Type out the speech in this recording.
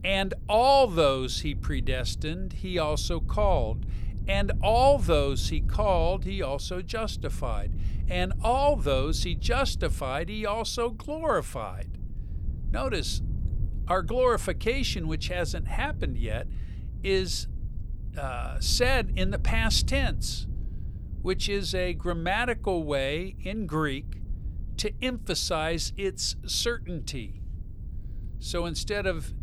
and all those he predestined he also called and all those he called he also justified, and all those he justified he also glorified. Notice our glorification which hasn't happened yet, is uh, said in the past tense, which is a grammatical way in Greek to emphasize its certainty. So instead of